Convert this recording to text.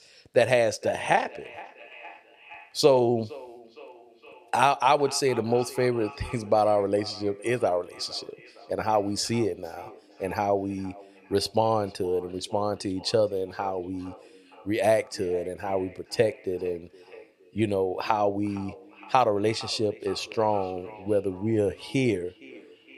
that has to happen so I, I would say the most favorite things about our relationship is our relationship and how we see it now and how we respond to it and respond to each other and how we react to it and how we protect it and you know how we how the relationship is strong whether we're here